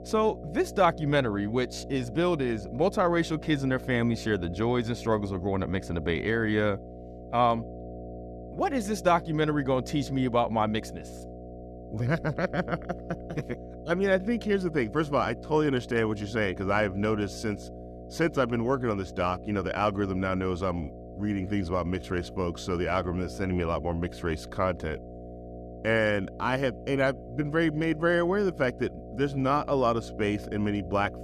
So this documentary, which is billed is multiracial kids and their families share the joys and struggles of growing up mixed in the Bay area. Um, what is this documentary going to teach me about my mixedness? I mean, I think here's the thing. First of all, I totally understand what you're saying, because I've noticed since since I've been working on this doc, you know, the algorithm now knows I'm reading things about mixed race folks, so the algorithm is sending me a lot more mixed race content. And I have and I've been very made very aware of the fact that there's not a lot of space in many black